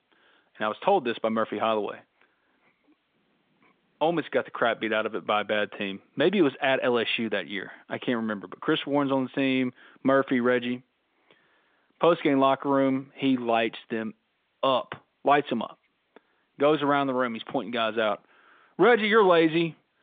And I was told this by Murphy Holloway almost got the crap beat out of it by a bad team maybe it was at lsu that year i can't remember but chris warren's on the team murphy reggie post-game locker room he lights them up lights them up goes around the room he's pointing guys out reggie you're lazy